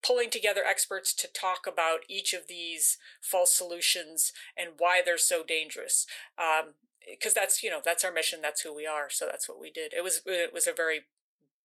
pulling together experts to talk about each of these false solutions and why they're so dangerous. Because um, that's, you know, that's our mission. That's who we are. So that's what we did. It was it was a very